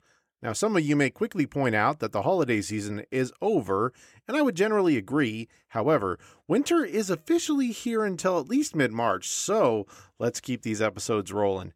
Now, some of you may quickly point out that the holiday season is over, and I would generally agree. However, winter is officially here until at least mid March, so let's keep these episodes rolling.